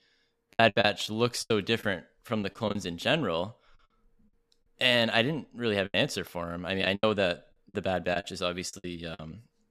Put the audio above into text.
bad batch looks so different from the clones in general and i didn't really have an answer for him i mean i know that the bad batch is obviously um